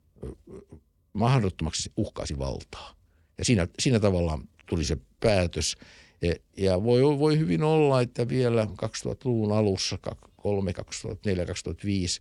mahdottomaksi, se uhkaisi valtaa. Ja siinä, siinä tavallaan tuli se päätös. Ja voi, voi hyvin olla, että vielä 2000-luvun alussa, 2003, 2004,